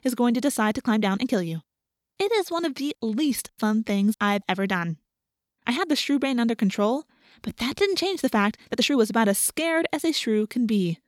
is going to decide to climb down and kill you. It is one of the least fun things I've ever done. I had the shrew brain under control, but that didn't change the fact that the shrew was about as scared as a shrew can be.